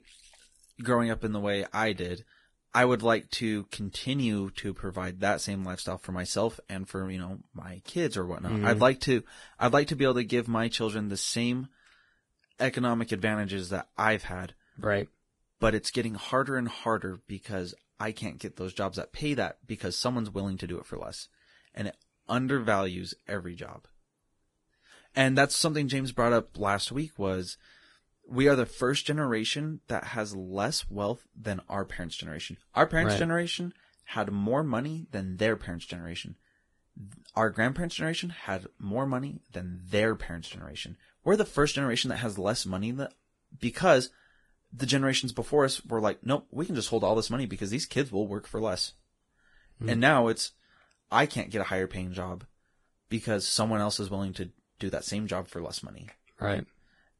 growing up in the way i did i would like to continue to provide that same lifestyle for myself and for you know my kids or whatnot mm-hmm. i'd like to i'd like to be able to give my children the same economic advantages that i've had right but it's getting harder and harder because i can't get those jobs that pay that because someone's willing to do it for less and it undervalues every job and that's something james brought up last week was we are the first generation that has less wealth than our parents generation. our parents right. generation had more money than their parents generation. our grandparents generation had more money than their parents generation. we're the first generation that has less money than, because the generations before us were like, nope, we can just hold all this money because these kids will work for less. Hmm. and now it's i can't get a higher paying job because someone else is willing to do that same job for less money. Right.